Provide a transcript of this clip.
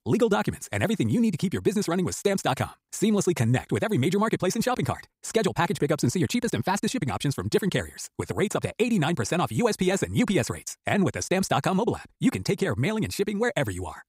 legal documents, and everything you need to keep your business running with Stamps.com seamlessly connect with every major marketplace and shopping cart. Schedule package pickups and see your cheapest and fastest shipping options from different carriers. With rates up to 89% off USPS and UPS rates. And with the Stamps.com mobile app, you can take care of mailing and shipping wherever you are.